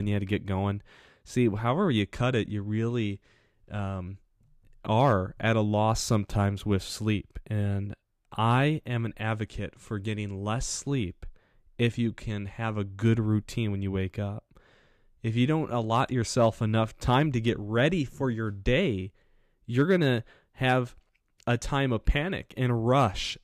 you had to get going. see, however you cut it, you really. Um, are at a loss sometimes with sleep and i am an advocate for getting less sleep if you can have a good routine when you wake up if you don't allot yourself enough time to get ready for your day you're going to have a time of panic and a rush